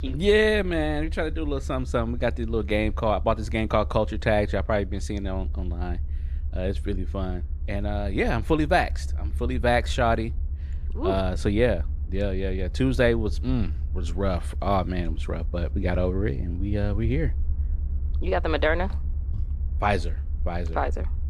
Yeah, man. We try to do a little something. Something. We got this little game called. I bought this game called Culture Tags. Y'all probably been seeing it on, online. Uh, it's really fun. And uh, yeah, I'm fully vaxxed. I'm fully vaxxed, Shotty. Uh, so yeah, yeah, yeah, yeah. Tuesday was mm, was rough. Oh man, it was rough. But we got over it, and we uh we here. You got the Moderna. Pfizer, Pfizer, Pfizer.